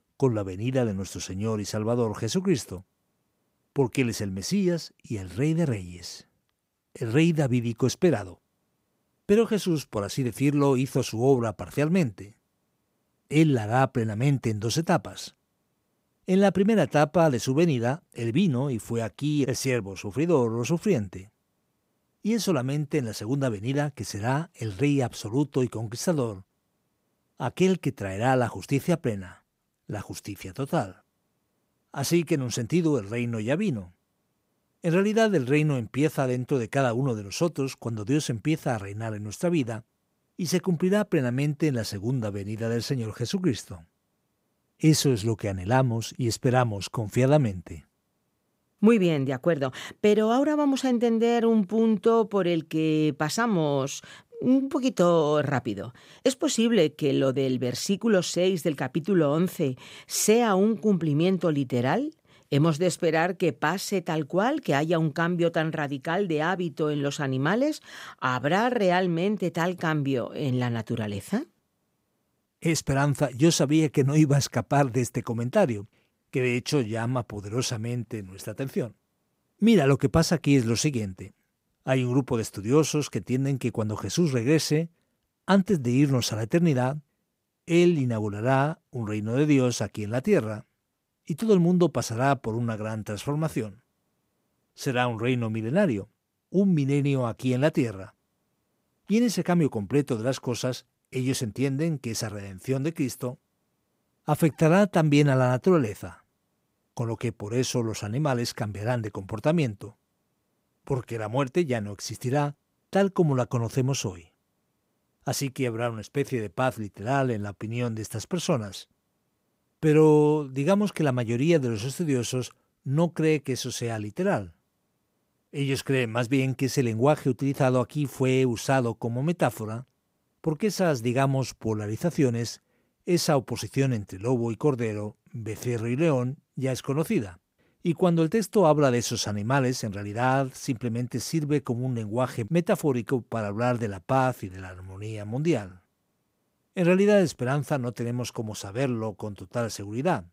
Con la venida de nuestro Señor y Salvador Jesucristo. Porque Él es el Mesías y el Rey de Reyes. El Rey Davidico esperado. Pero Jesús, por así decirlo, hizo su obra parcialmente. Él la hará plenamente en dos etapas. En la primera etapa de su venida, Él vino y fue aquí el siervo sufridor o sufriente. Y es solamente en la segunda venida que será el Rey Absoluto y Conquistador, aquel que traerá la justicia plena, la justicia total. Así que en un sentido el reino ya vino. En realidad el reino empieza dentro de cada uno de nosotros cuando Dios empieza a reinar en nuestra vida y se cumplirá plenamente en la segunda venida del Señor Jesucristo. Eso es lo que anhelamos y esperamos confiadamente. Muy bien, de acuerdo. Pero ahora vamos a entender un punto por el que pasamos un poquito rápido. ¿Es posible que lo del versículo 6 del capítulo 11 sea un cumplimiento literal? ¿Hemos de esperar que pase tal cual, que haya un cambio tan radical de hábito en los animales? ¿Habrá realmente tal cambio en la naturaleza? Esperanza, yo sabía que no iba a escapar de este comentario, que de hecho llama poderosamente nuestra atención. Mira, lo que pasa aquí es lo siguiente. Hay un grupo de estudiosos que tienden que cuando Jesús regrese, antes de irnos a la eternidad, Él inaugurará un reino de Dios aquí en la Tierra, y todo el mundo pasará por una gran transformación. Será un reino milenario, un milenio aquí en la Tierra. Y en ese cambio completo de las cosas, ellos entienden que esa redención de Cristo afectará también a la naturaleza, con lo que por eso los animales cambiarán de comportamiento, porque la muerte ya no existirá tal como la conocemos hoy. Así que habrá una especie de paz literal en la opinión de estas personas. Pero digamos que la mayoría de los estudiosos no cree que eso sea literal. Ellos creen más bien que ese lenguaje utilizado aquí fue usado como metáfora. Porque esas, digamos, polarizaciones, esa oposición entre lobo y cordero, becerro y león, ya es conocida. Y cuando el texto habla de esos animales, en realidad simplemente sirve como un lenguaje metafórico para hablar de la paz y de la armonía mundial. En realidad, esperanza no tenemos como saberlo con total seguridad.